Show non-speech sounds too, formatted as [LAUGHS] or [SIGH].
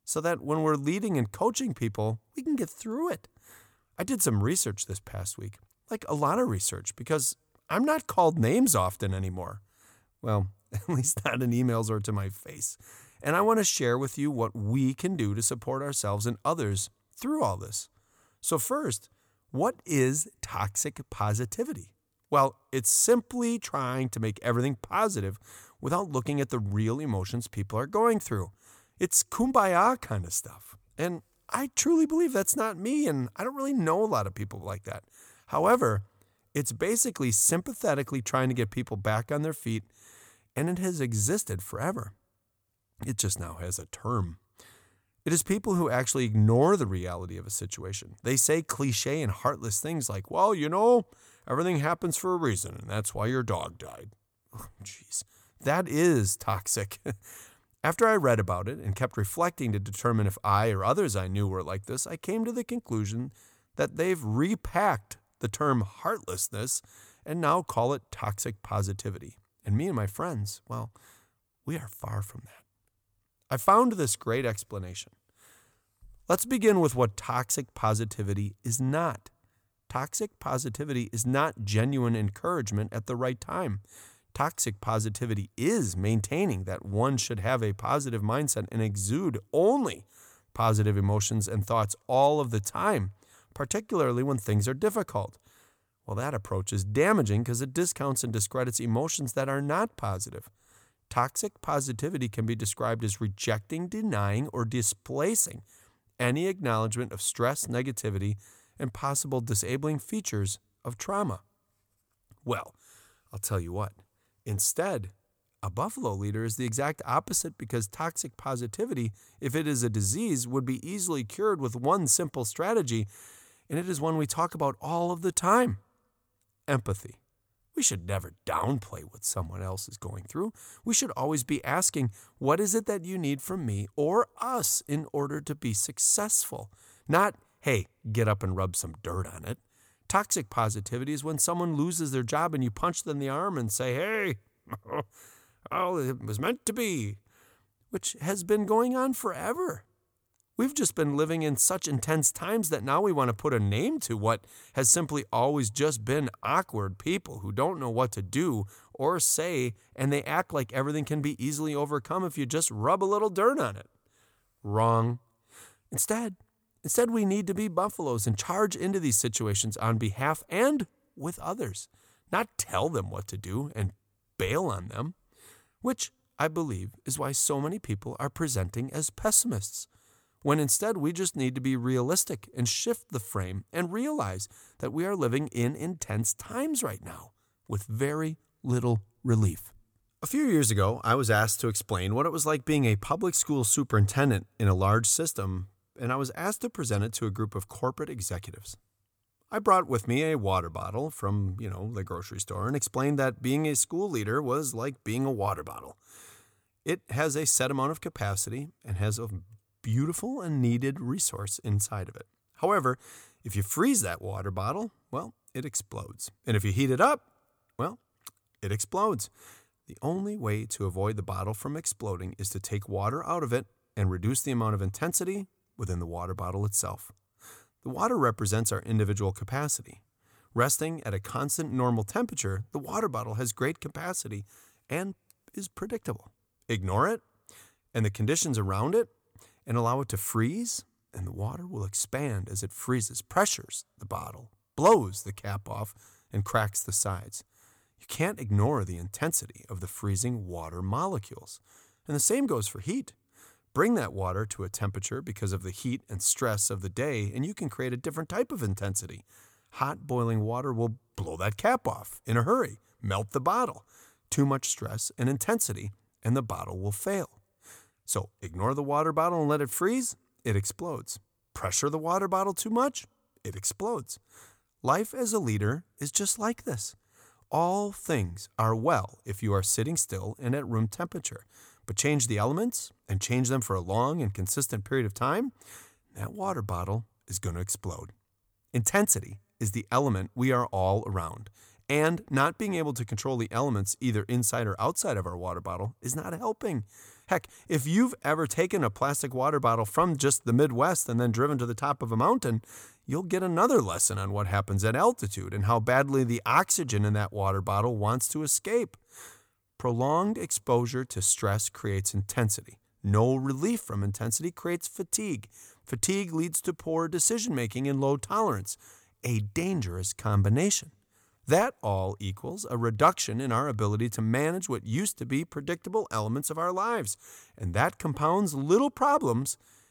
so that when we're leading and coaching people, we can get through it. I did some research this past week, like a lot of research, because I'm not called names often anymore. Well, at least not in emails or to my face. And I want to share with you what we can do to support ourselves and others through all this. So, first, what is toxic positivity? Well, it's simply trying to make everything positive without looking at the real emotions people are going through. It's kumbaya kind of stuff. And I truly believe that's not me, and I don't really know a lot of people like that. However, it's basically sympathetically trying to get people back on their feet. And it has existed forever. It just now has a term. It is people who actually ignore the reality of a situation. They say cliche and heartless things like, well, you know, everything happens for a reason, and that's why your dog died. Jeez, oh, that is toxic. [LAUGHS] After I read about it and kept reflecting to determine if I or others I knew were like this, I came to the conclusion that they've repacked the term heartlessness and now call it toxic positivity. And me and my friends, well, we are far from that. I found this great explanation. Let's begin with what toxic positivity is not. Toxic positivity is not genuine encouragement at the right time. Toxic positivity is maintaining that one should have a positive mindset and exude only positive emotions and thoughts all of the time, particularly when things are difficult. Well, that approach is damaging because it discounts and discredits emotions that are not positive. Toxic positivity can be described as rejecting, denying, or displacing any acknowledgement of stress, negativity, and possible disabling features of trauma. Well, I'll tell you what. Instead, a buffalo leader is the exact opposite because toxic positivity, if it is a disease, would be easily cured with one simple strategy, and it is one we talk about all of the time empathy we should never downplay what someone else is going through we should always be asking what is it that you need from me or us in order to be successful not hey get up and rub some dirt on it toxic positivity is when someone loses their job and you punch them in the arm and say hey oh, it was meant to be which has been going on forever. We've just been living in such intense times that now we want to put a name to what has simply always just been awkward people who don't know what to do or say and they act like everything can be easily overcome if you just rub a little dirt on it. Wrong. Instead, instead we need to be buffaloes and charge into these situations on behalf and with others. Not tell them what to do and bail on them, which I believe is why so many people are presenting as pessimists. When instead we just need to be realistic and shift the frame and realize that we are living in intense times right now with very little relief. A few years ago, I was asked to explain what it was like being a public school superintendent in a large system, and I was asked to present it to a group of corporate executives. I brought with me a water bottle from, you know, the grocery store and explained that being a school leader was like being a water bottle. It has a set amount of capacity and has a Beautiful and needed resource inside of it. However, if you freeze that water bottle, well, it explodes. And if you heat it up, well, it explodes. The only way to avoid the bottle from exploding is to take water out of it and reduce the amount of intensity within the water bottle itself. The water represents our individual capacity. Resting at a constant normal temperature, the water bottle has great capacity and is predictable. Ignore it and the conditions around it. And allow it to freeze, and the water will expand as it freezes, pressures the bottle, blows the cap off, and cracks the sides. You can't ignore the intensity of the freezing water molecules. And the same goes for heat. Bring that water to a temperature because of the heat and stress of the day, and you can create a different type of intensity. Hot boiling water will blow that cap off in a hurry, melt the bottle, too much stress and intensity, and the bottle will fail. So, ignore the water bottle and let it freeze, it explodes. Pressure the water bottle too much, it explodes. Life as a leader is just like this. All things are well if you are sitting still and at room temperature. But change the elements and change them for a long and consistent period of time, that water bottle is going to explode. Intensity is the element we are all around. And not being able to control the elements either inside or outside of our water bottle is not helping. Heck, if you've ever taken a plastic water bottle from just the Midwest and then driven to the top of a mountain, you'll get another lesson on what happens at altitude and how badly the oxygen in that water bottle wants to escape. Prolonged exposure to stress creates intensity. No relief from intensity creates fatigue. Fatigue leads to poor decision making and low tolerance, a dangerous combination. That all equals a reduction in our ability to manage what used to be predictable elements of our lives. And that compounds little problems